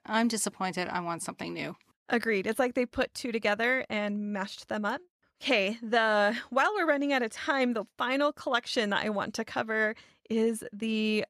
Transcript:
i'm disappointed i want something new agreed it's like they put two together and mashed them up okay the while we're running out of time the final collection that i want to cover is the